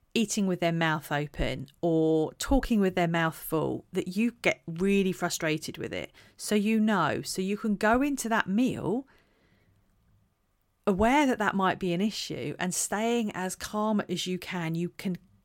eating with their mouth open or talking with their mouth full, that you get really frustrated with it. So, you know, so you can go into that meal aware that that might be an issue and staying as calm as you can you can